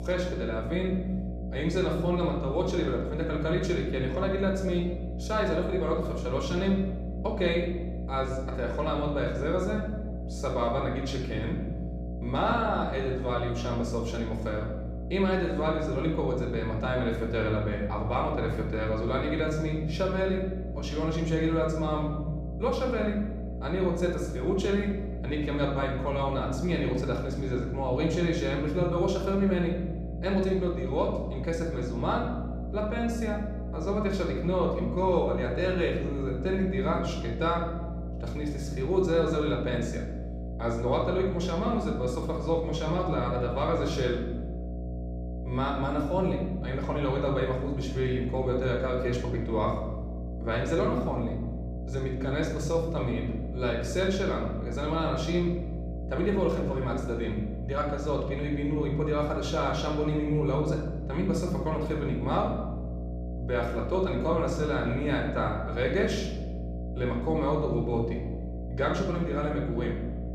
כדי להבין האם זה נכון למטרות שלי ולתוכנית הכלכלית שלי, כי אני יכול להגיד לעצמי, שי, זה הולך להיבנות עכשיו 3 שנים, א אוקיי, אז אתה יכול לעמוד בהחזר הזה? סבבה, נגיד שכן. מה ה-added value שם בסוף שאני מוכר? אם ה-added value זה לא למכור את זה ב 200 אלף יותר, אלא ב 400 אלף יותר, אז אולי אני אגיד לעצמי, שווה לי. או שיהיו אנשים שיגידו לעצמם, לא שווה לי. אני רוצה את השכירות שלי, אני כמעט בא עם כל העונה העצמי, אני רוצה להכניס מזה, זה כמו ההורים שלי, שהם בכלל בראש אחר ממני. הם רוצים לקנות דירות עם כסף מזומן לפנסיה. עזוב אותי עכשיו לקנות, למכור, עליית ערך, זה, זה, זה. תן לי דירה שקטה. תכניס לי שכירות, זה עוזר לי לפנסיה. אז נורא תלוי, כמו שאמרנו, זה בסוף לחזור, כמו שאמרת, לה, לדבר הזה של מה, מה נכון לי. האם נכון לי להוריד 40% בשביל למכור ביותר יקר כי יש פה פיתוח? והאם זה לא נכון לי? זה מתכנס בסוף תמיד לאקסל שלנו. זה אני אומר לאנשים, תמיד יבואו לכם דברים מהצדדים. דירה כזאת, פינוי בינוי, פה דירה חדשה, שם בונים ממול, זה... תמיד בסוף הכל מתחיל ונגמר. בהחלטות אני כל הזמן מנסה להניע את הרגש. למקום מאוד רובוטי. גם כשקונים דירה למגורים,